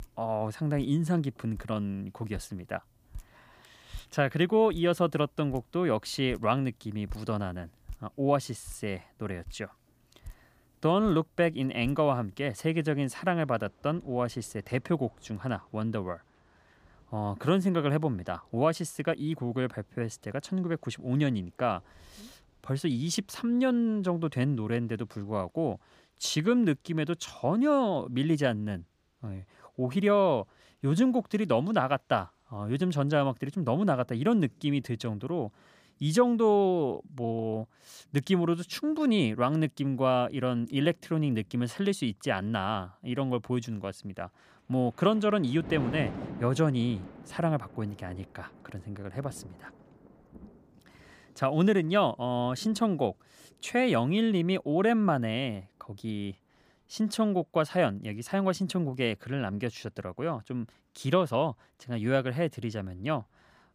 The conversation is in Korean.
어, 상당히 인상 깊은 그런 곡이었습니다. 자, 그리고 이어서 들었던 곡도 역시 락 느낌이 묻어나는 어, 오아시스의 노래였죠. Don't Look Back in Anger와 함께 세계적인 사랑을 받았던 오아시스의 대표곡 중 하나, Wonderwall. 어~ 그런 생각을 해봅니다 오아시스가 이 곡을 발표했을 때가 (1995년이니까) 벌써 (23년) 정도 된 노래인데도 불구하고 지금 느낌에도 전혀 밀리지 않는 오히려 요즘 곡들이 너무 나갔다 어~ 요즘 전자음악들이 좀 너무 나갔다 이런 느낌이 들 정도로 이 정도 뭐 느낌으로도 충분히 락 느낌과 이런 일렉트로닉 느낌을 살릴 수 있지 않나 이런 걸 보여주는 것 같습니다. 뭐 그런저런 이유 때문에 여전히 사랑을 받고 있는 게 아닐까 그런 생각을 해봤습니다. 자 오늘은요 어, 신청곡 최영일님이 오랜만에 거기 신청곡과 사연 여기 사연과 신청곡에 글을 남겨주셨더라고요. 좀 길어서 제가 요약을 해드리자면요.